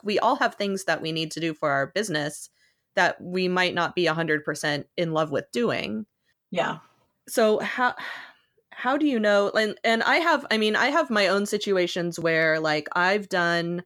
we all have things that we need to do for our business that we might not be a hundred percent in love with doing. Yeah. So how how do you know and and i have i mean i have my own situations where like i've done